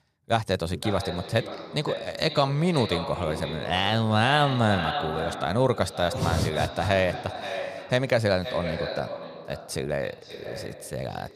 Lähtee tosi kivasti, mutta heti, niin minuutin kohdalla oli semmoinen, että mä kuulin jostain nurkasta ja sitten mä en sillä, että hei, mikä siellä nyt on, että,